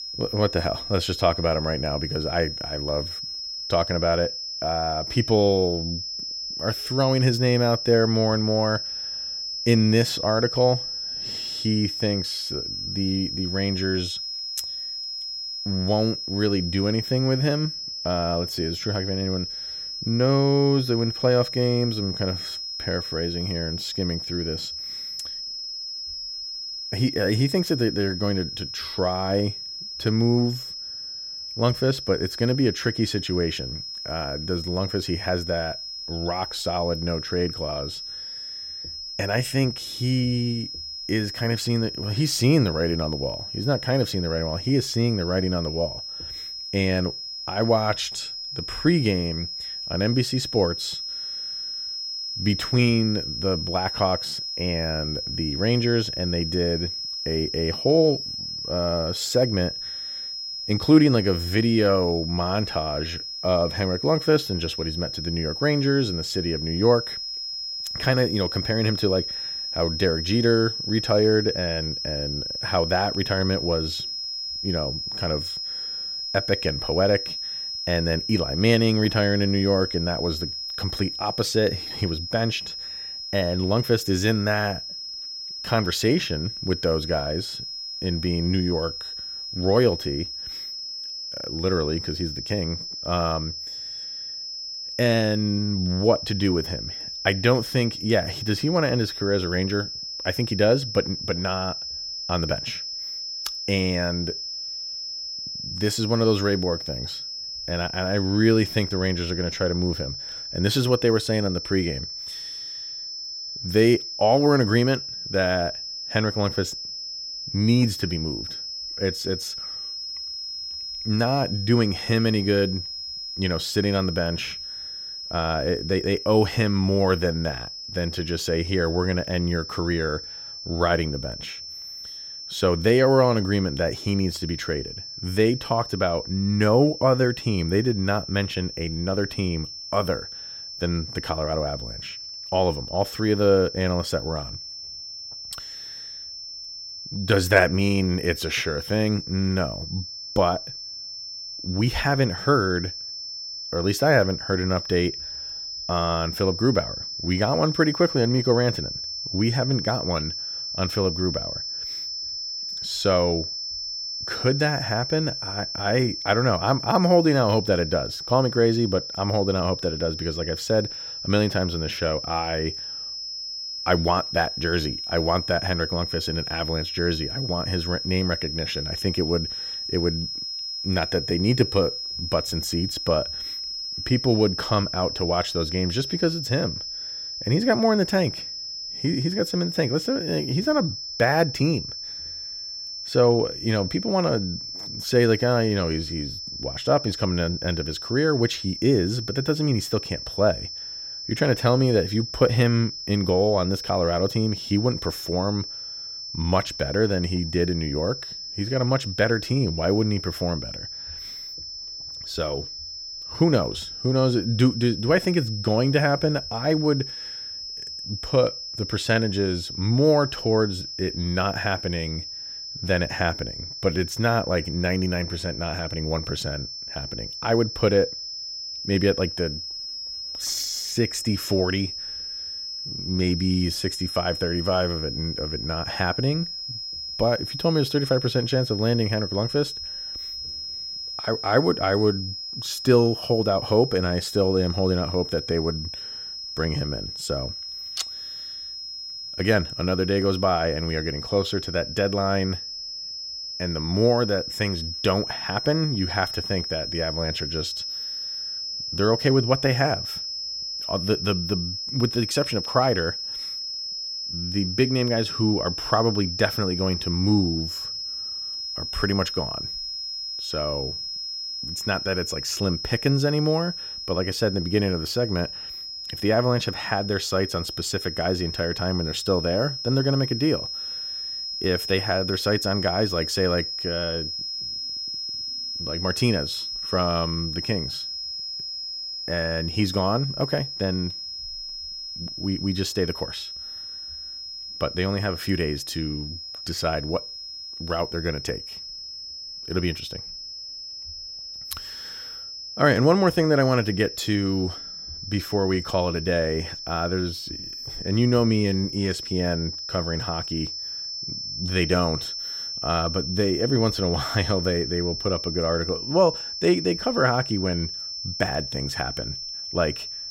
What the hell? Let's just talk about him right now because I, I love talking about it. Uh, people are throwing his name out there more and more in this article he thinks the the rangers won't really do anything with him uh, let's see is true hogan anyone knows they win playoff games i'm kind of paraphrasing here and skimming through this he, uh, he thinks that they're going to, to try to move Lundqvist, but it's going to be a tricky situation uh, does Lungfus, he has that rock solid no trade clause and I think he is kind of seeing the well. He's seeing the writing on the wall. He's not kind of seeing the writing on the wall. He is seeing the writing on the wall. And I watched the pregame on NBC Sports between the Blackhawks and the Rangers, and they did a a whole uh, segment, including like a video montage of Henrik Lundqvist and just what he's meant to the New York Rangers and the city of New York kind of you know comparing him to like how derek jeter retired and and how that retirement was you know kind of epic and poetic and then eli manning retiring in new york and that was the complete opposite he was benched and lungfist is in that conversation with those guys in being new york royalty literally because he's the king um, and what to do with him I don't think yeah, does he want to end his career as a Ranger? I think he does, but but not on the bench. And this is one of those Ray Borg things. And I and I really think the Rangers are going to try to move him. And this is what they were saying on the pregame. They all were in agreement that Henrik Lundqvist needs to be moved. It's it's not doing him any good, you know, sitting on the bench. Uh, they they owe him more than that than to just say here we're gonna end your career riding the bench. So they are on agreement that he needs to be traded. They talked about no other team they did not mention another team other than the Colorado Avalanche all of them all three of the analysts that were on. Does that mean it's a sure thing? No, but we haven't heard, or at least I haven't heard an update on Philip Grubauer. We got one pretty quickly on Mikko Rantanen. We haven't got one on Philip Grubauer. So, could that happen? I I, I don't know. I'm, I'm holding out hope that it does. Call me crazy, but I'm holding out hope that it does because, like I've said a million times in this show, I I want that jersey. I want that Henrik Lundqvist in an Avalanche jersey. I want his re- name recognition. I think it would it would not that they need to put butts in seats, but people would come out to watch those games just because it's him. And he's got more in the tank. He he's got some in the tank. Let's he's on a bad team. So, you know, people want to say like, "Oh, you know, he's he's washed up. He's coming to the end of his career," which he is, but that doesn't mean he still can't play. You're trying to tell me that if you put him in goal on this Colorado team, he wouldn't perform much better than he did in New York? He's got a much better team. Why wouldn't he perform better? So, who knows? Who knows? Do, do do I think it's going to happen? I would put the percentages more towards it not happening than it happening. But it's not like 99% not happening, 1% happening. I would put it maybe at like the 60-40, maybe 65-35 of it, of it not happening. But if you told me there's 35% chance of landing Henrik Lundqvist... I, I would I would still hold out hope, and I still am holding out hope that they would bring him in. So, again, another day goes by, and we are getting closer to that deadline. And the more that things don't happen, you have to think that the Avalanche are just... They're okay with what they have. The, the, the, with the exception of Crider, the big-name guys who are probably definitely going to move are pretty much gone. So... It's not that it's like slim pickings anymore, but like I said in the beginning of the segment, if the Avalanche have had their sights on specific guys the entire time and they're still there, then they're gonna make a deal. If they had their sights on guys like say like uh, like Martinez from the Kings and he's gone, okay, then we we just stay the course. But they only have a few days to decide what route they're gonna take. It'll be interesting. All right, and one more thing that I wanted to get to before we call it a day. Uh, there's, and you know me in ESPN covering hockey. They don't, uh, but they every once in a while they, they will put up a good article. Well, they, they cover hockey when bad things happen, like